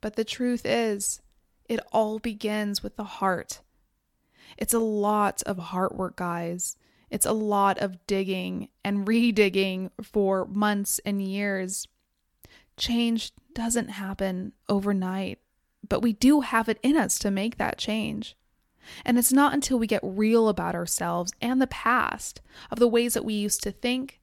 But the truth is, it all begins with the heart. it's a lot of hard work, guys. it's a lot of digging and redigging for months and years. change doesn't happen overnight, but we do have it in us to make that change. and it's not until we get real about ourselves and the past, of the ways that we used to think,